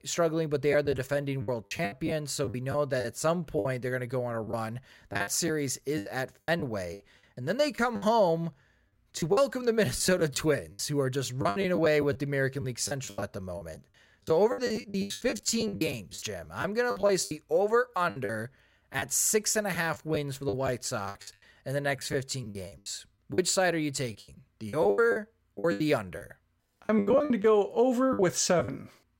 struggling, but they are the defending world champions, so we know that at some point they're going to go on a run. That series is at Fenway. And then they come home to welcome the Minnesota Twins, who are just running away with the American League Central at the moment. So, over the, these 15 games, Jim, I'm going to place the over-under at six and a half wins for the White Sox in the next 15 games. Which side are you taking, the over or the under? I'm going to go over with seven.